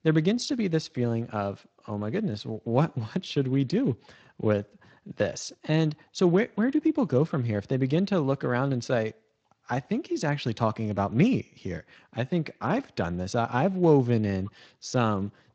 there begins to be this feeling of oh my goodness what what should we do with this and so where, where do people go from here if they begin to look around and say, I think he's actually talking about me here. I think I've done this. I've woven in some